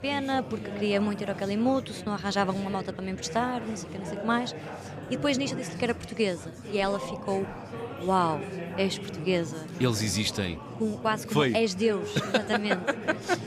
pena, porque queria muito ir ao Calimuto, se não arranjava uma moto para me emprestar, não sei o que, não sei o que mais. E depois nisso eu disse-lhe que era portuguesa. E ela ficou, uau, wow, és portuguesa. Eles existem. Com, quase como Foi. és Deus, exatamente.